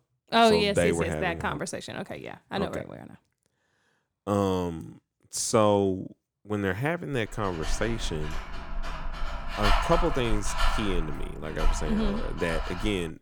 oh so yes this yes, is yes, that conversation home. okay yeah i know okay. right where we are now um so when they're having that conversation a couple of things key into me like i was saying mm-hmm. earlier that again